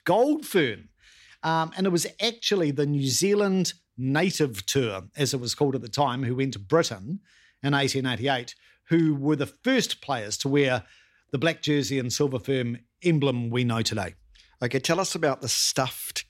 gold fern. Um, and it was actually the New Zealand Native Tour, as it was called at the time, who went to Britain in 1888, who were the first players to wear the black jersey and silver firm emblem we know today. Okay, tell us about the stuffed